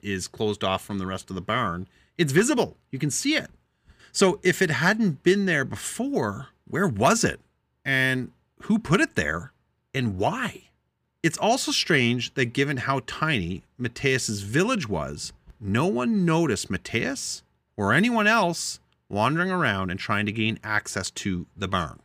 is closed off from the rest of the barn it's visible you can see it so if it hadn't been there before where was it and who put it there and why it's also strange that given how tiny matthias's village was no one noticed Matthias or anyone else wandering around and trying to gain access to the barn.